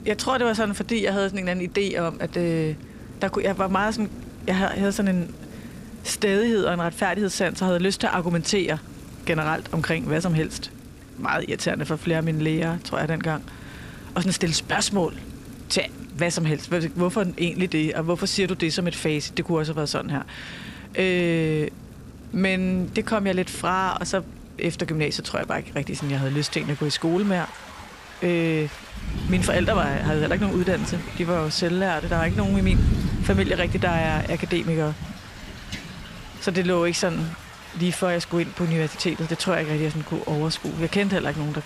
jeg tror det var sådan fordi jeg havde sådan en eller anden idé om at øh, der kunne, jeg var meget sådan jeg havde, havde sådan en stædighed og en retfærdighedssandt så havde lyst til at argumentere generelt omkring hvad som helst meget irriterende for flere af mine lærere tror jeg dengang og sådan stille spørgsmål til hvad som helst. Hvorfor egentlig det, og hvorfor siger du det som et fase? Det kunne også have været sådan her. Øh, men det kom jeg lidt fra, og så efter gymnasiet, så tror jeg bare ikke rigtig, at jeg havde lyst til at gå i skole mere. Øh, mine forældre var, havde heller ikke nogen uddannelse. De var jo selvlærte. Der er ikke nogen i min familie rigtig, der er akademikere. Så det lå ikke sådan lige før jeg skulle ind på universitetet. Det tror jeg ikke rigtig, jeg sådan kunne overskue. Jeg kendte heller ikke nogen, der